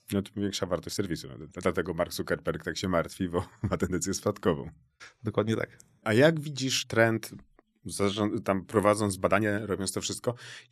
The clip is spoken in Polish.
No to większa wartość serwisu. No. Dlatego Mark Zuckerberg tak się martwi, bo ma tendencję spadkową. Dokładnie tak. A jak widzisz trend... Tam prowadząc badanie, robiąc to wszystko.